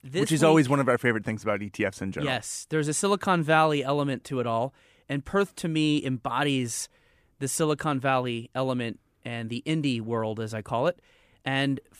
Which is week, always one of our favorite things about ETFs in general. Yes, there's a Silicon Valley element to it all, and Perth to me embodies the Silicon Valley element and the indie world, as I call it. And